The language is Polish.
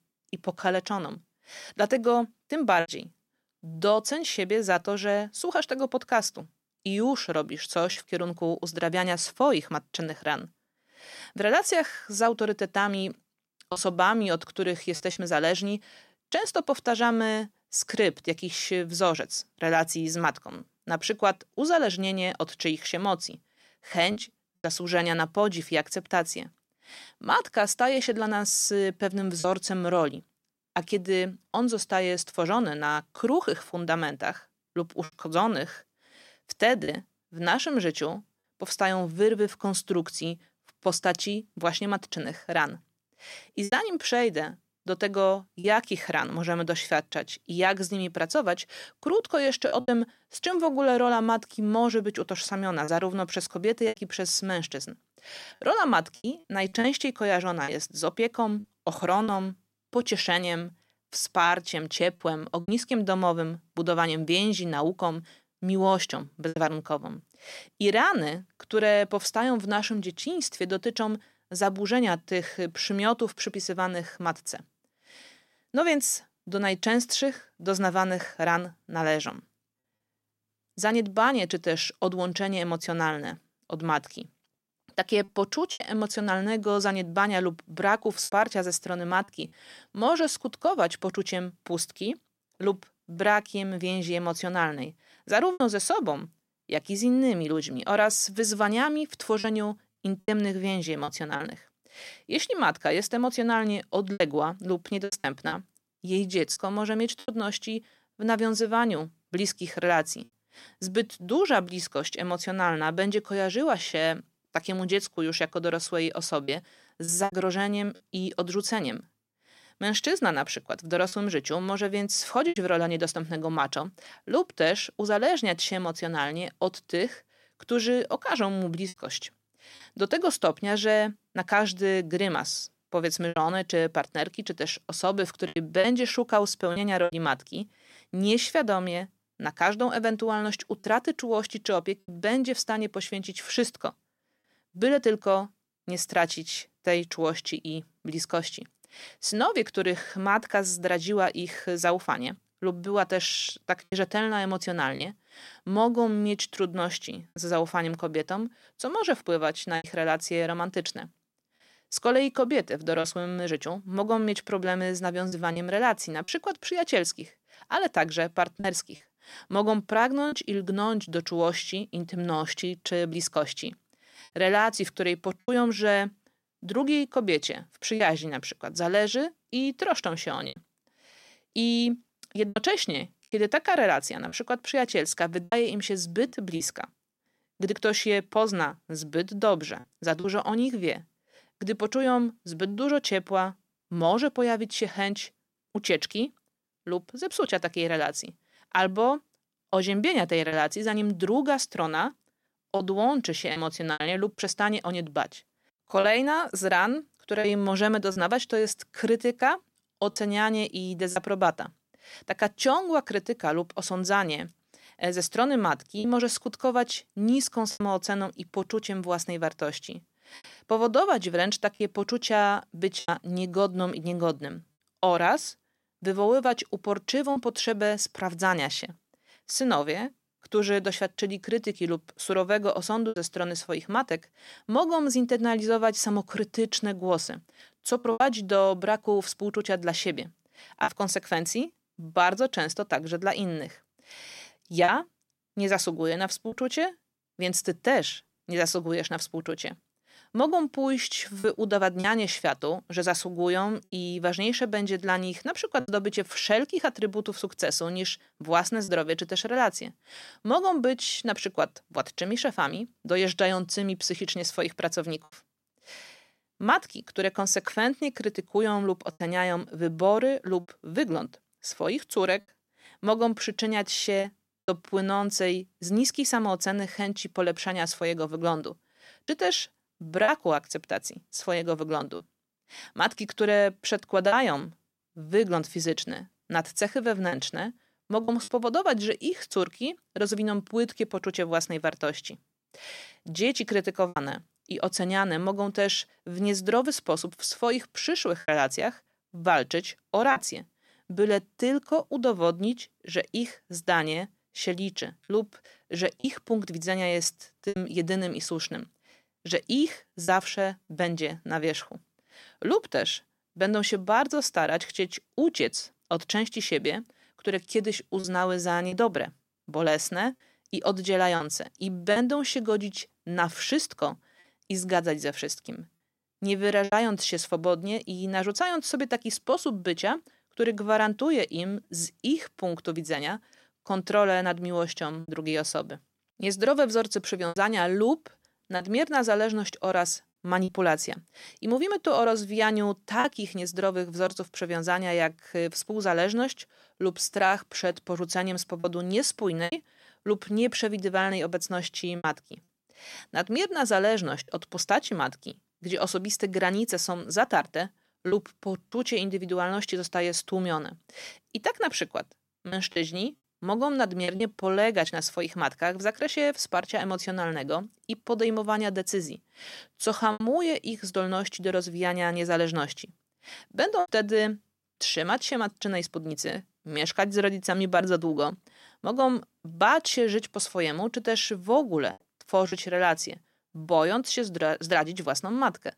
i pokaleczoną. Dlatego tym bardziej docen siebie za to, że słuchasz tego podcastu i już robisz coś w kierunku uzdrawiania swoich matczynych ran. W relacjach z autorytetami, osobami od których jesteśmy zależni, Często powtarzamy skrypt, jakiś wzorzec relacji z matką, na przykład uzależnienie od czyichś emocji, chęć zasłużenia na podziw i akceptację. Matka staje się dla nas pewnym wzorcem roli, a kiedy on zostaje stworzony na kruchych fundamentach lub uszkodzonych, wtedy w naszym życiu powstają wyrwy w konstrukcji w postaci właśnie matczynych ran. I zanim przejdę. Do tego, jakich ran możemy doświadczać i jak z nimi pracować, krótko jeszcze o tym, z czym w ogóle rola matki może być utożsamiona, zarówno przez kobiety, jak i przez mężczyzn. Rola matki najczęściej kojarzona jest z opieką, ochroną, pocieszeniem, wsparciem, ciepłem, ogniskiem domowym, budowaniem więzi, nauką, miłością bezwarunkową. I rany, które powstają w naszym dzieciństwie, dotyczą zaburzenia tych przymiotów przypisywanych matce. No więc do najczęstszych doznawanych ran należą: zaniedbanie, czy też odłączenie emocjonalne od matki. Takie poczucie emocjonalnego zaniedbania, lub braku wsparcia ze strony matki, może skutkować poczuciem pustki, lub brakiem więzi emocjonalnej, zarówno ze sobą, jak i z innymi ludźmi, oraz wyzwaniami w tworzeniu intymnych więzi emocjonalnych. Jeśli matka jest emocjonalnie odległa lub niedostępna, jej dziecko może mieć trudności w nawiązywaniu bliskich relacji. Zbyt duża bliskość emocjonalna będzie kojarzyła się takiemu dziecku już jako dorosłej osobie z zagrożeniem i odrzuceniem. Mężczyzna, na przykład, w dorosłym życiu może więc wchodzić w rolę niedostępnego maczo, lub też uzależniać się emocjonalnie od tych, którzy okażą mu bliskość. Do tego stopnia, że na każdy grymas, powiedzmy żony, czy partnerki, czy też osoby, w której będzie szukał spełnienia roli matki, nieświadomie, na każdą ewentualność utraty czułości czy opieki, będzie w stanie poświęcić wszystko, byle tylko nie stracić tej czułości i bliskości. Synowie, których matka zdradziła ich zaufanie lub była też tak nierzetelna emocjonalnie, Mogą mieć trudności z zaufaniem kobietom, co może wpływać na ich relacje romantyczne. Z kolei kobiety w dorosłym życiu mogą mieć problemy z nawiązywaniem relacji, np. Na przyjacielskich, ale także partnerskich. Mogą pragnąć i lgnąć do czułości, intymności czy bliskości relacji, w której poczują, że drugiej kobiecie, w przyjaźni np. zależy i troszczą się o nie. I jednocześnie. Kiedy taka relacja, na przykład przyjacielska, wydaje im się zbyt bliska, gdy ktoś je pozna zbyt dobrze, za dużo o nich wie, gdy poczują zbyt dużo ciepła, może pojawić się chęć ucieczki lub zepsucia takiej relacji albo oziębienia tej relacji, zanim druga strona odłączy się emocjonalnie lub przestanie o nie dbać. Kolejna z Ran, której możemy doznawać, to jest krytyka, ocenianie i dezaprobata. Taka ciągła krytyka lub osądzanie ze strony matki może skutkować niską samooceną i poczuciem własnej wartości. Powodować wręcz takie poczucia bycia niegodną i niegodnym oraz wywoływać uporczywą potrzebę sprawdzania się. Synowie, którzy doświadczyli krytyki lub surowego osądu ze strony swoich matek, mogą zinternalizować samokrytyczne głosy, co prowadzi do braku współczucia dla siebie, a w konsekwencji. Bardzo często także dla innych. Ja nie zasługuję na współczucie, więc ty też nie zasługujesz na współczucie. Mogą pójść w udowadnianie światu, że zasługują i ważniejsze będzie dla nich, na przykład, zdobycie wszelkich atrybutów sukcesu niż własne zdrowie czy też relacje. Mogą być, na przykład, władczymi szefami, dojeżdżającymi psychicznie swoich pracowników. Matki, które konsekwentnie krytykują lub oceniają wybory lub wygląd, Swoich córek mogą przyczyniać się do płynącej z niskiej samooceny chęci polepszania swojego wyglądu czy też braku akceptacji swojego wyglądu. Matki, które przedkładają wygląd fizyczny nad cechy wewnętrzne, mogą spowodować, że ich córki rozwiną płytkie poczucie własnej wartości. Dzieci krytykowane i oceniane mogą też w niezdrowy sposób w swoich przyszłych relacjach walczyć o rację. Byle tylko udowodnić, że ich zdanie się liczy, lub że ich punkt widzenia jest tym jedynym i słusznym, że ich zawsze będzie na wierzchu. Lub też będą się bardzo starać, chcieć uciec od części siebie, które kiedyś uznały za niedobre, bolesne i oddzielające, i będą się godzić na wszystko i zgadzać ze wszystkim. Nie wyrażając się swobodnie i narzucając sobie taki sposób bycia, który gwarantuje im z ich punktu widzenia kontrolę nad miłością drugiej osoby. Niezdrowe wzorce przywiązania lub nadmierna zależność oraz manipulacja. I mówimy tu o rozwijaniu takich niezdrowych wzorców przewiązania jak współzależność lub strach przed porzuceniem z powodu niespójnej lub nieprzewidywalnej obecności matki. Nadmierna zależność od postaci matki, gdzie osobiste granice są zatarte, lub poczucie indywidualności zostaje stłumione. I tak, na przykład, mężczyźni mogą nadmiernie polegać na swoich matkach w zakresie wsparcia emocjonalnego i podejmowania decyzji, co hamuje ich zdolności do rozwijania niezależności. Będą wtedy trzymać się matczynej spódnicy, mieszkać z rodzicami bardzo długo, mogą bać się żyć po swojemu czy też w ogóle tworzyć relacje, bojąc się zdradzić własną matkę.